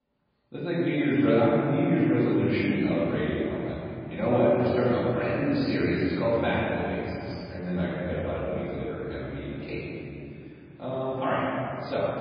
It's like New Year's re- I'm the New Year's resolution of radio. Uh, you know what? We're starting a brand new series. It's called Back to the Basics and then I forget about it a week later and I'm eating cake. Um, all right, so